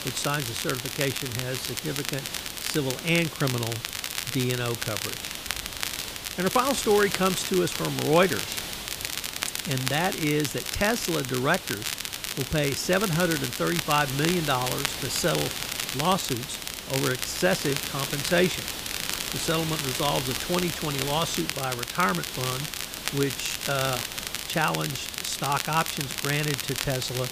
which signs a certification has significant civil and criminal DNO coverage. And our final story comes to us from Reuters. And that is that Tesla directors will pay $735 million to settle lawsuits over excessive compensation. The settlement resolves a 2020 lawsuit by a retirement fund, which uh, challenged stock options granted to Tesla